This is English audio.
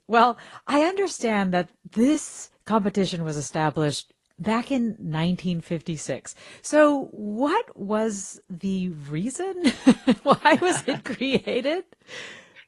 Well, I understand that this competition was established back in 1956. So, what was the reason? Why was it created?